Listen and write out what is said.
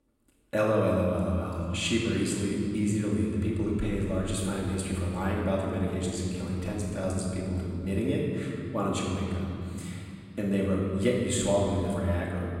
lololol LOL, LOL. sheep are easily, easy to lead the people who paid largest fine in history for lying about their medications and killing tens of thousands of people and admitting it why don't you wake up and they wrote yet you swallow the viagra